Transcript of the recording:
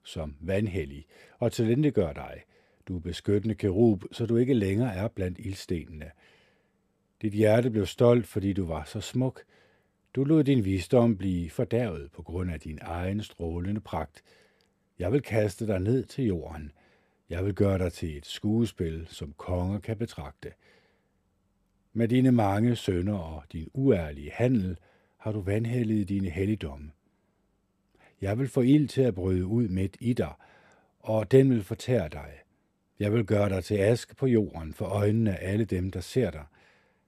som vandhellig og til gør dig, du er beskyttende kerub, så du ikke længere er blandt ildstenene. Dit hjerte blev stolt, fordi du var så smuk. Du lod din visdom blive fordærvet på grund af din egen strålende pragt. Jeg vil kaste dig ned til jorden.» Jeg vil gøre dig til et skuespil, som konger kan betragte. Med dine mange sønner og din uærlige handel har du vandhældet dine helligdomme. Jeg vil få ild til at bryde ud midt i dig, og den vil fortære dig. Jeg vil gøre dig til ask på jorden for øjnene af alle dem, der ser dig.